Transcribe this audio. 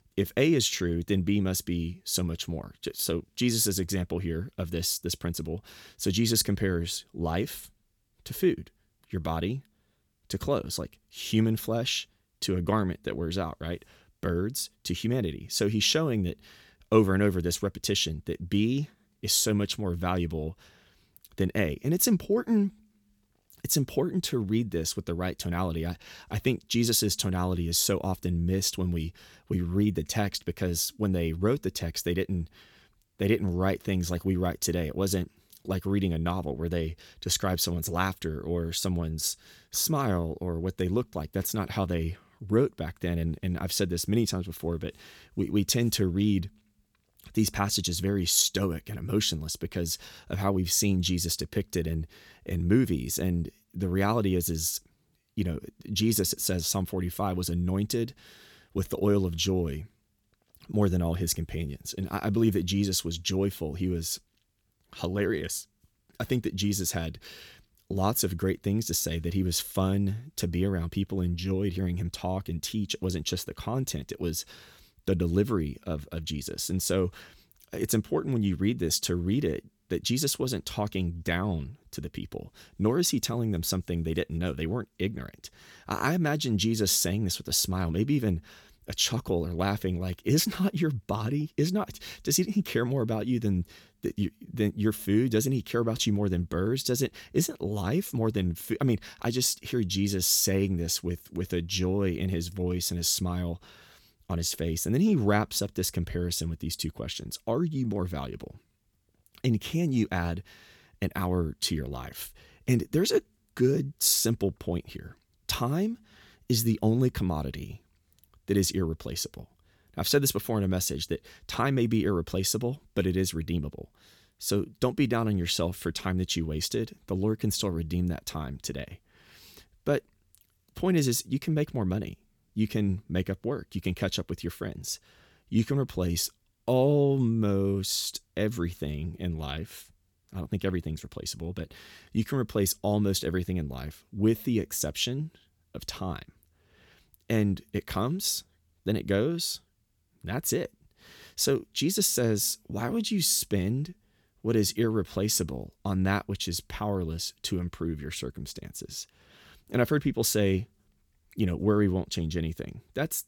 if a is true then b must be so much more so jesus's example here of this this principle so jesus compares life to food your body to clothes like human flesh to a garment that wears out right birds to humanity so he's showing that over and over this repetition that b is so much more valuable than a and it's important it's important to read this with the right tonality I I think Jesus's tonality is so often missed when we we read the text because when they wrote the text they didn't they didn't write things like we write today it wasn't like reading a novel where they describe someone's laughter or someone's smile or what they looked like. That's not how they wrote back then. And and I've said this many times before, but we, we tend to read these passages very stoic and emotionless because of how we've seen Jesus depicted in in movies. And the reality is is, you know, Jesus, it says Psalm 45, was anointed with the oil of joy more than all his companions. And I believe that Jesus was joyful. He was hilarious i think that jesus had lots of great things to say that he was fun to be around people enjoyed hearing him talk and teach it wasn't just the content it was the delivery of of jesus and so it's important when you read this to read it that jesus wasn't talking down to the people nor is he telling them something they didn't know they weren't ignorant i imagine jesus saying this with a smile maybe even a chuckle or laughing, like, is not your body, is not, does he care more about you than, than your food? Doesn't he care about you more than birds? Doesn't, isn't life more than food? I mean, I just hear Jesus saying this with, with a joy in his voice and a smile on his face. And then he wraps up this comparison with these two questions Are you more valuable? And can you add an hour to your life? And there's a good, simple point here time is the only commodity. That is irreplaceable. Now, I've said this before in a message that time may be irreplaceable, but it is redeemable. So don't be down on yourself for time that you wasted. The Lord can still redeem that time today. But point is, is you can make more money. You can make up work. You can catch up with your friends. You can replace almost everything in life. I don't think everything's replaceable, but you can replace almost everything in life with the exception of time. And it comes, then it goes, that's it. So Jesus says, Why would you spend what is irreplaceable on that which is powerless to improve your circumstances? And I've heard people say, you know, worry won't change anything. That's